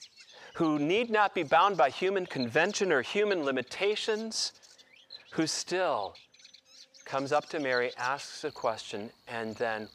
who need not be bound by human convention or human limitations, who still comes up to Mary, asks a question, and then